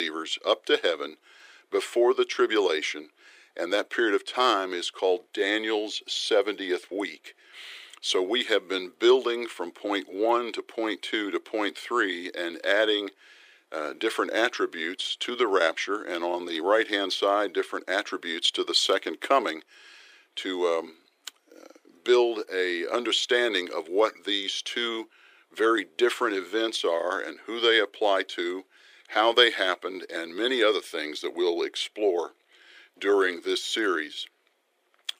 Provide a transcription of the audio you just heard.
up to heaven before the tribulation and that period of time is called daniel's 70th week so we have been building from point one to point two to point three and adding uh, different attributes to the rapture and on the right hand side different attributes to the second coming to um, build a understanding of what these two very different events are and who they apply to how they happened and many other things that we'll explore during this series.